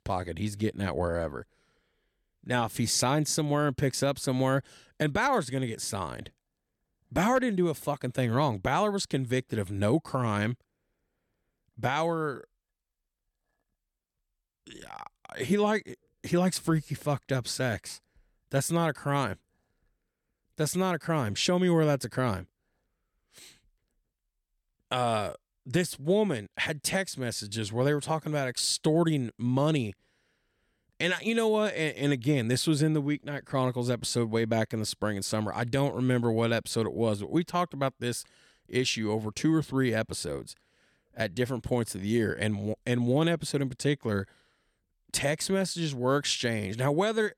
pocket. He's getting that wherever. Now if he signs somewhere and picks up somewhere and Bauer's going to get signed. Bauer didn't do a fucking thing wrong. Bauer was convicted of no crime. Bauer yeah, he like he likes freaky fucked up sex that's not a crime that's not a crime show me where that's a crime uh this woman had text messages where they were talking about extorting money and I, you know what and, and again this was in the weeknight chronicles episode way back in the spring and summer i don't remember what episode it was but we talked about this issue over two or three episodes at different points of the year and, and one episode in particular Text messages were exchanged. Now, whether